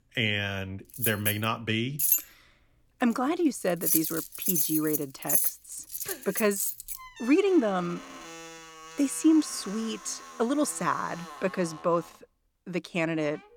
and there may not be. I'm glad you said that these were PG rated texts because reading them, they seemed sweet, a little sad because both the candidate